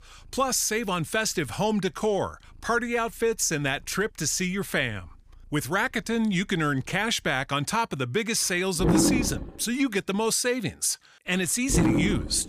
plus, save on festive home decor, party outfits, and that trip to see your fam. With Rakuten, you can earn cash back on top of the biggest sales of the season, so you get the most savings. And it's easy to use.